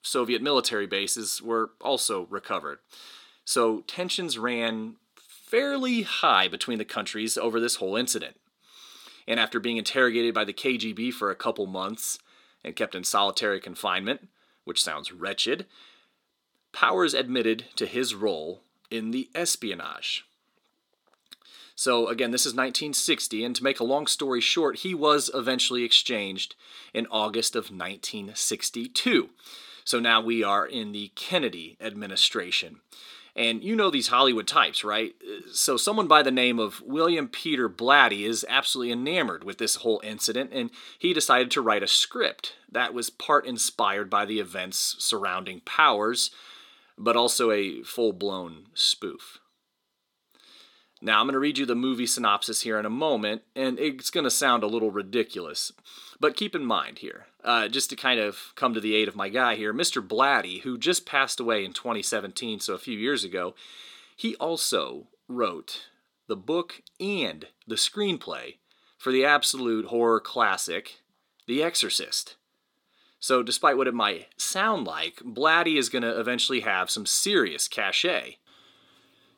Soviet military bases, were also recovered. So tensions ran. Fairly high between the countries over this whole incident. And after being interrogated by the KGB for a couple months and kept in solitary confinement, which sounds wretched, Powers admitted to his role in the espionage. So, again, this is 1960, and to make a long story short, he was eventually exchanged in August of 1962. So now we are in the Kennedy administration. And you know these Hollywood types, right? So, someone by the name of William Peter Blatty is absolutely enamored with this whole incident, and he decided to write a script that was part inspired by the events surrounding Powers, but also a full blown spoof. Now, I'm going to read you the movie synopsis here in a moment, and it's going to sound a little ridiculous. But keep in mind here, uh, just to kind of come to the aid of my guy here, Mr. Blatty, who just passed away in twenty seventeen, so a few years ago, he also wrote the book and the screenplay for the absolute horror classic, The Exorcist. So, despite what it might sound like, Blatty is going to eventually have some serious cachet.